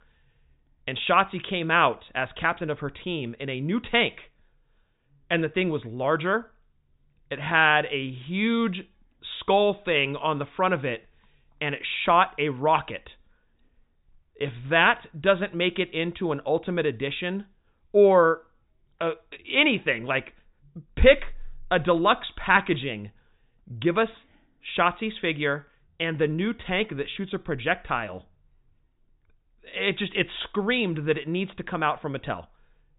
And Shotzi came out as captain of her team in a new tank. And the thing was larger. It had a huge skull thing on the front of it, and it shot a rocket. If that doesn't make it into an ultimate edition or uh, anything, like pick a deluxe packaging, give us Shotzi's figure and the new tank that shoots a projectile. It just—it screamed that it needs to come out from Mattel.